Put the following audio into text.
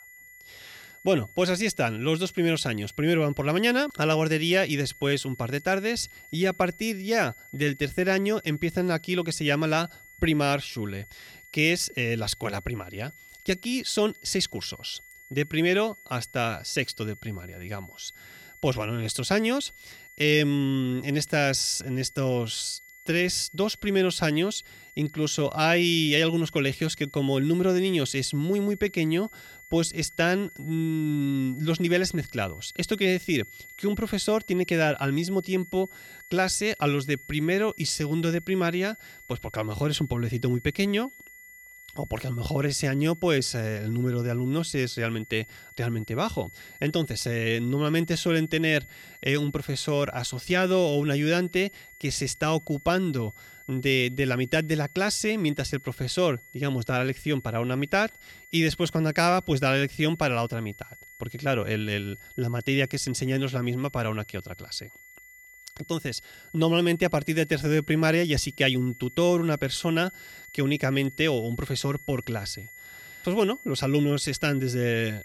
bueno, pues así están los dos primeros años. Primero van por la mañana a la guardería y después un par de tardes y a partir ya del tercer año empiezan aquí lo que se llama la schule, que es eh, la escuela primaria, que aquí son seis cursos, de primero hasta sexto de primaria, digamos. Pues bueno, en estos años, eh, en estas, en estos tres dos primeros años incluso hay hay algunos colegios que como el número de niños es muy muy pequeño pues están mmm, los niveles mezclados esto quiere decir que un profesor tiene que dar al mismo tiempo clase a los de primero y segundo de primaria pues porque a lo mejor es un pueblecito muy pequeño o porque a lo mejor ese año, pues, el número de alumnos es realmente realmente bajo. Entonces, eh, normalmente suelen tener eh, un profesor asociado o un ayudante que se está ocupando de, de la mitad de la clase, mientras el profesor, digamos, da la lección para una mitad y después cuando acaba, pues, da la lección para la otra mitad. Porque claro, el, el, la materia que se enseña es la misma para una que otra clase. Entonces, normalmente a partir del tercero de primaria ya sí que hay un tutor, una persona que únicamente, o un profesor por clase. Pues bueno, los alumnos están desde